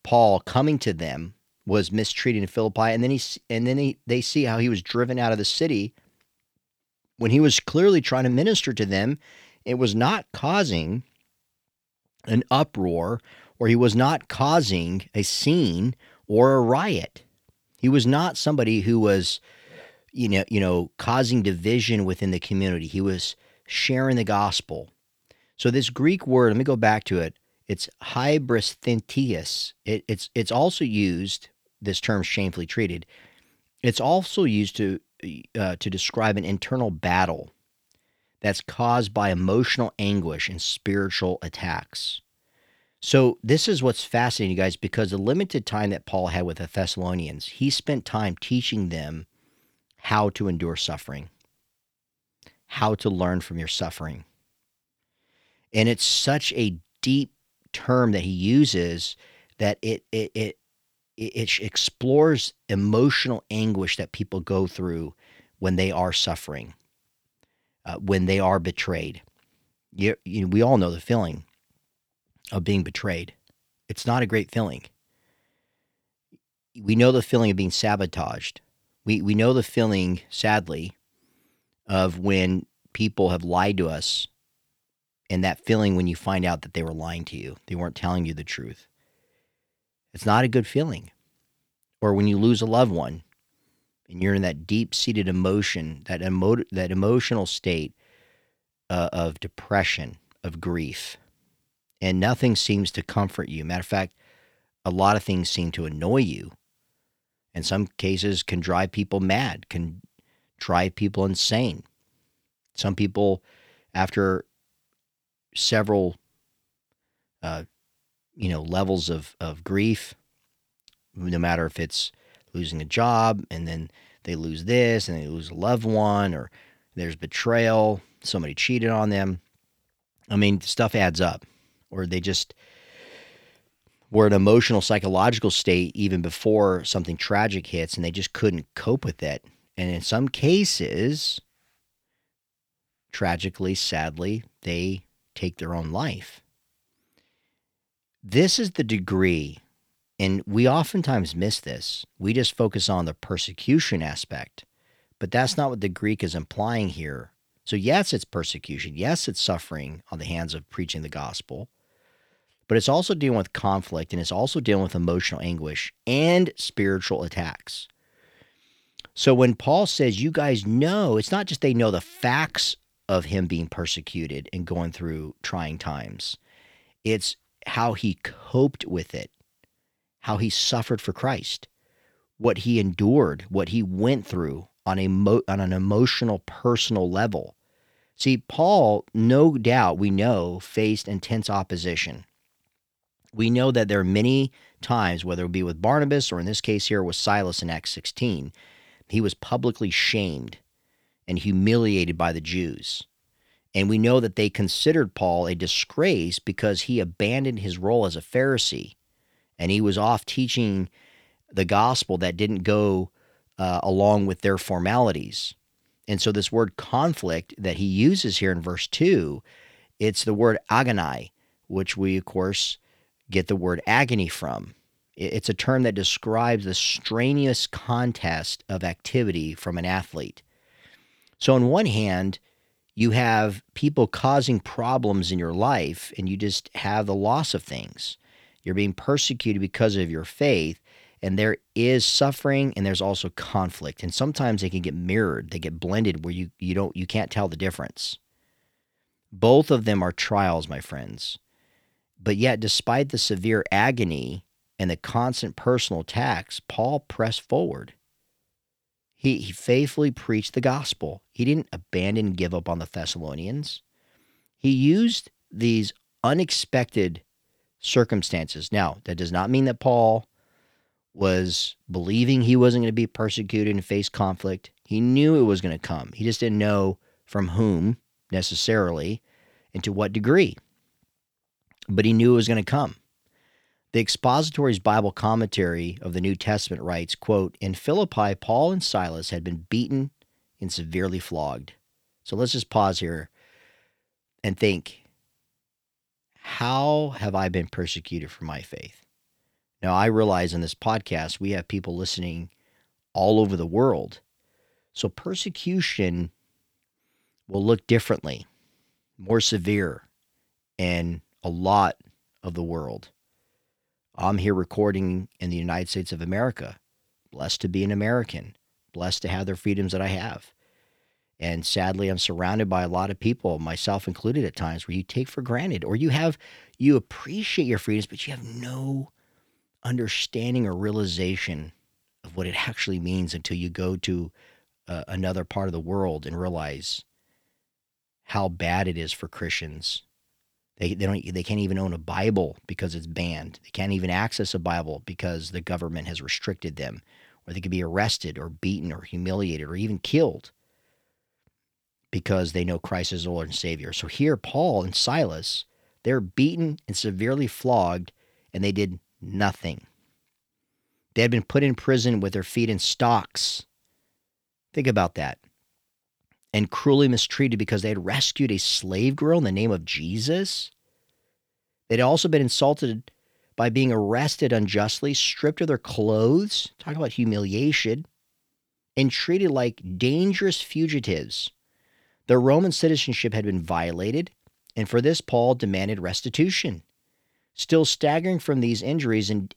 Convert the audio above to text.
paul coming to them was mistreating Philippi, and then he and then he, they see how he was driven out of the city when he was clearly trying to minister to them. It was not causing an uproar, or he was not causing a scene or a riot. He was not somebody who was, you know, you know, causing division within the community. He was sharing the gospel. So this Greek word, let me go back to it. It's hybristentius. It, it's, it's also used this term shamefully treated it's also used to uh, to describe an internal battle that's caused by emotional anguish and spiritual attacks so this is what's fascinating you guys because the limited time that Paul had with the Thessalonians he spent time teaching them how to endure suffering how to learn from your suffering and it's such a deep term that he uses that it it it it explores emotional anguish that people go through when they are suffering, uh, when they are betrayed. You, you, we all know the feeling of being betrayed. It's not a great feeling. We know the feeling of being sabotaged. We, we know the feeling, sadly, of when people have lied to us and that feeling when you find out that they were lying to you, they weren't telling you the truth it's not a good feeling or when you lose a loved one and you're in that deep-seated emotion that, emo- that emotional state uh, of depression of grief and nothing seems to comfort you matter of fact a lot of things seem to annoy you and some cases can drive people mad can drive people insane some people after several uh, you know, levels of, of grief, no matter if it's losing a job and then they lose this and they lose a loved one or there's betrayal, somebody cheated on them. I mean, stuff adds up, or they just were in an emotional, psychological state even before something tragic hits and they just couldn't cope with it. And in some cases, tragically, sadly, they take their own life. This is the degree, and we oftentimes miss this. We just focus on the persecution aspect, but that's not what the Greek is implying here. So, yes, it's persecution. Yes, it's suffering on the hands of preaching the gospel, but it's also dealing with conflict and it's also dealing with emotional anguish and spiritual attacks. So, when Paul says, you guys know, it's not just they know the facts of him being persecuted and going through trying times. It's how he coped with it, how he suffered for Christ, what he endured, what he went through on, a, on an emotional, personal level. See, Paul, no doubt we know, faced intense opposition. We know that there are many times, whether it be with Barnabas or in this case here with Silas in Acts 16, he was publicly shamed and humiliated by the Jews and we know that they considered paul a disgrace because he abandoned his role as a pharisee and he was off teaching the gospel that didn't go uh, along with their formalities and so this word conflict that he uses here in verse two it's the word agonai which we of course get the word agony from it's a term that describes the strenuous contest of activity from an athlete so on one hand you have people causing problems in your life and you just have the loss of things you're being persecuted because of your faith and there is suffering and there's also conflict and sometimes they can get mirrored they get blended where you, you don't you can't tell the difference. both of them are trials my friends but yet despite the severe agony and the constant personal attacks paul pressed forward. He faithfully preached the gospel. He didn't abandon, and give up on the Thessalonians. He used these unexpected circumstances. Now, that does not mean that Paul was believing he wasn't going to be persecuted and face conflict. He knew it was going to come. He just didn't know from whom necessarily and to what degree. But he knew it was going to come. The expository's Bible commentary of the New Testament writes,, quote, "In Philippi, Paul and Silas had been beaten and severely flogged." So let's just pause here and think, how have I been persecuted for my faith? Now, I realize in this podcast, we have people listening all over the world. So persecution will look differently, more severe in a lot of the world i'm here recording in the united states of america blessed to be an american blessed to have the freedoms that i have and sadly i'm surrounded by a lot of people myself included at times where you take for granted or you have you appreciate your freedoms but you have no understanding or realization of what it actually means until you go to uh, another part of the world and realize how bad it is for christians they, they don't they can't even own a Bible because it's banned. They can't even access a Bible because the government has restricted them or they could be arrested or beaten or humiliated or even killed because they know Christ is the Lord and Savior. So here Paul and Silas, they're beaten and severely flogged and they did nothing. They had been put in prison with their feet in stocks. Think about that and cruelly mistreated because they had rescued a slave girl in the name of jesus. they had also been insulted by being arrested unjustly, stripped of their clothes (talk about humiliation), and treated like dangerous fugitives. their roman citizenship had been violated, and for this paul demanded restitution. still staggering from these injuries and